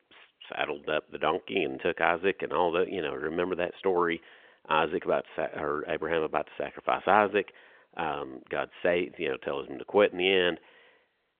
saddled up the donkey and took Isaac and all the, you know, remember that story, Isaac about or Abraham about to sacrifice Isaac. Um, God says, you know, tells him to quit in the end.